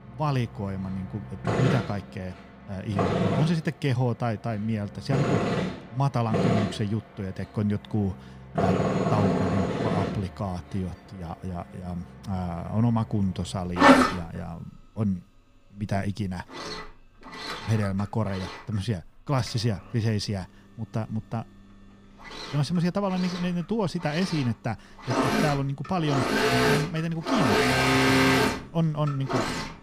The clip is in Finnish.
valikoima, niin kuin, että mitä kaikkea ihmiset voivat. On se sitten kehoa tai, tai mieltä. Se on niin kuin matalan kynnyksen juttuja että kun jotkut taukojumppa-applikaatiot ja, ja, ja ää, on oma kuntosali ja, ja, ja on mitä ikinä hedelmäkoreja, tämmöisiä klassisia kriseisiä, mutta, mutta ne on semmoisia tavallaan, niin, ne tuo sitä esiin, että et, et täällä on niin kuin paljon, että meitä niin kuin kiinnostaa, että sulla menee hyvin. On, on niin kuin,